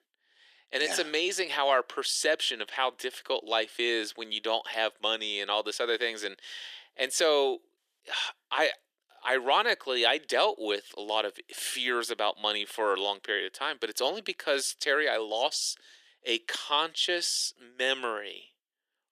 And it's yeah. amazing how our perception of how difficult life is when you don't have money and all this other things. And and so I ironically, I dealt with a lot of fears about money for a long period of time. But it's only because, Terry, I lost a conscious memory